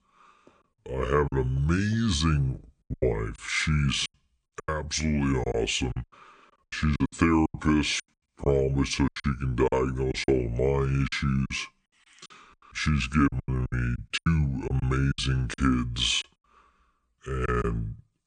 I have an amazing wife. She's absolutely awesome. She's a therapist. Probably so she can diagnose all of my issues. She's given me two amazing kids, and